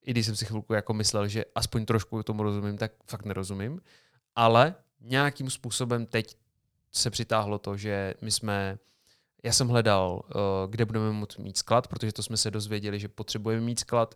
I když jsem si chvilku jako myslel, že aspoň trošku tomu rozumím, tak fakt nerozumím. Ale nějakým způsobem teď se přitáhlo to, že my jsme já jsem hledal, kde budeme moct mít sklad, protože to jsme se dozvěděli, že potřebujeme mít sklad.